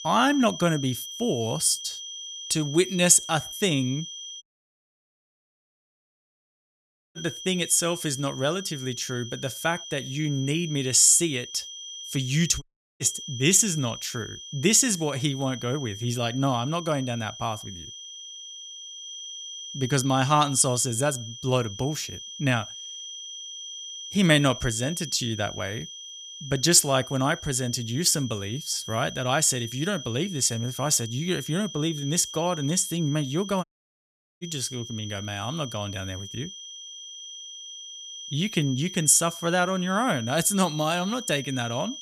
I'm not going to be forced to witness a thing that the thing itself is not relatively true, but the fact that you need me to see it for you to exist. This is not true. This is what he won't go with. He's like, no, I'm not going down that path with you. Because my heart and soul says that's a load of bullshit. Now, he may not present it to you that way, but just like when I presented you some beliefs, right? That I said if you don't believe this, and if I said you, if you don't believe in this God and this thing, man, you're going You just look at me and go, "Man, I'm not going down there with you." You can you can suffer that on your own. That's not mine. I'm not taking that on.